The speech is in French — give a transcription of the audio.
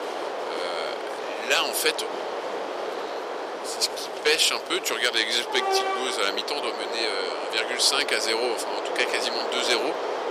Euh, là, en fait, on, c'est ce qui pêche un peu. Tu regardes l'expectique dose à la mi-temps, on doit mener 1,5 à 0. Enfin, en tout cas, quasiment